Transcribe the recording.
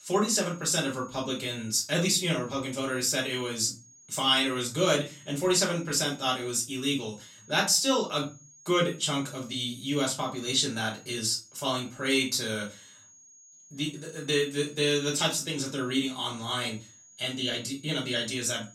forty-seven percent of Republicans, at least, you know, Republican voters said it was fine or it was good, and forty-seven percent thought it was illegal. That's still a good chunk of the US population that is falling prey to the, the the the the types of things that they're reading online, and the idea you know the ideas that uh,